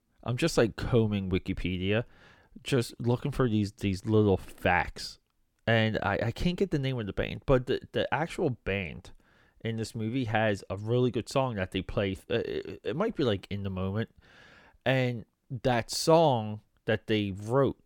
i'm just like combing wikipedia just looking for these these little facts and i i can't get the name of the band but the, the actual band in this movie has a really good song that they play it, it, it might be like in the moment and that song that they wrote